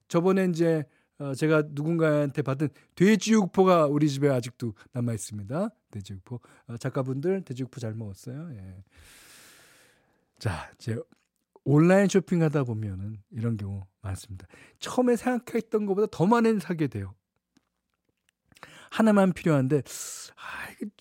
저번에 이제 제가 누군가한테 받은 돼지 육포가 우리 집에 아직도 남아있습니다. 돼지 육포. 어, 작가분들, 돼지 육포 잘 먹었어요. 예. 자, 제. 온라인 쇼핑 하다 보면 이런 경우 많습니다. 처음에 생각했던 것보다 더 많은 사게 돼요. 하나만 필요한데 아, 이게